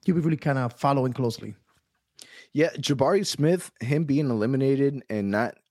you'll be really kind of following closely? Yeah, Jabari Smith, him being eliminated and not.